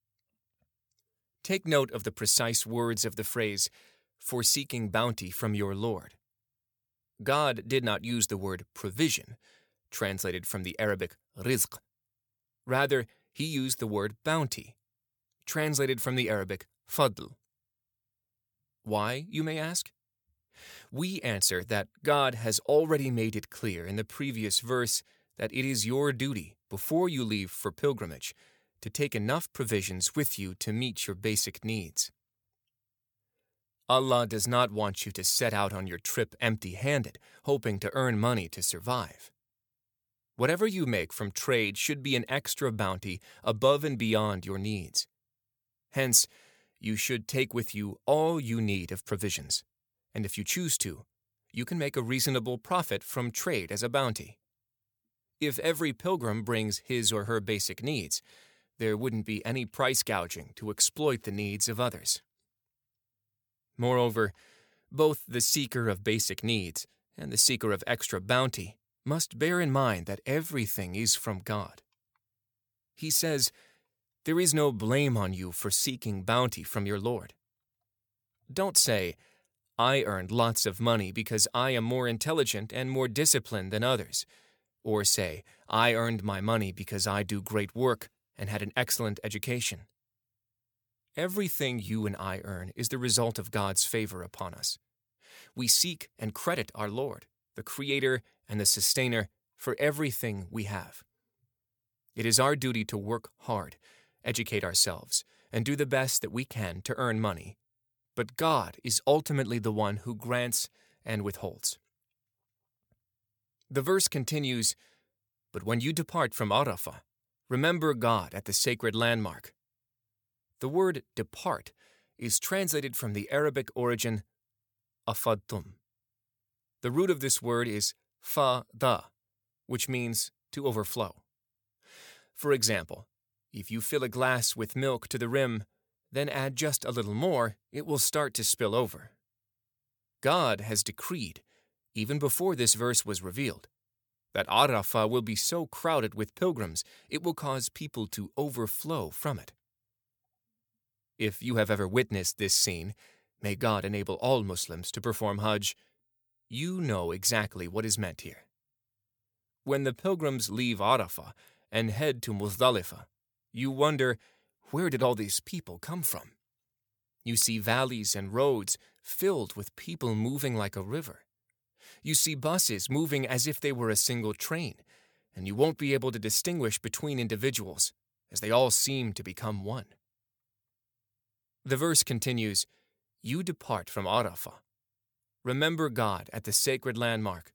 Take note of the precise words of the phrase, for seeking bounty from your Lord. God did not use the word provision, translated from the Arabic rizq. Rather, he used the word bounty, translated from the Arabic fadl. Why, you may ask? We answer that God has already made it clear in the previous verse that it is your duty, before you leave for pilgrimage, to take enough provisions with you to meet your basic needs. Allah does not want you to set out on your trip empty handed, hoping to earn money to survive. Whatever you make from trade should be an extra bounty above and beyond your needs. Hence, you should take with you all you need of provisions, and if you choose to, you can make a reasonable profit from trade as a bounty. If every pilgrim brings his or her basic needs, there wouldn't be any price gouging to exploit the needs of others. Moreover, both the seeker of basic needs and the seeker of extra bounty. Must bear in mind that everything is from God. He says, There is no blame on you for seeking bounty from your Lord. Don't say, I earned lots of money because I am more intelligent and more disciplined than others, or say, I earned my money because I do great work and had an excellent education. Everything you and I earn is the result of God's favor upon us. We seek and credit our Lord the creator and the sustainer for everything we have it is our duty to work hard educate ourselves and do the best that we can to earn money but god is ultimately the one who grants and withholds the verse continues but when you depart from arafa remember god at the sacred landmark the word depart is translated from the arabic origin afadthum. The root of this word is fa-da, which means to overflow. For example, if you fill a glass with milk to the rim, then add just a little more, it will start to spill over. God has decreed, even before this verse was revealed, that Arafah will be so crowded with pilgrims it will cause people to overflow from it. If you have ever witnessed this scene, may God enable all Muslims to perform Hajj. You know exactly what is meant here. When the pilgrims leave Arafah and head to Muzdalifah, you wonder where did all these people come from? You see valleys and roads filled with people moving like a river. You see buses moving as if they were a single train, and you won't be able to distinguish between individuals, as they all seem to become one. The verse continues You depart from Arafah remember god at the sacred landmark